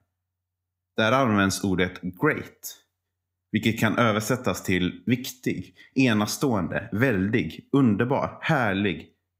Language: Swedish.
Där används ordet “great” vilket kan översättas till viktig, enastående, väldig, underbar, härlig,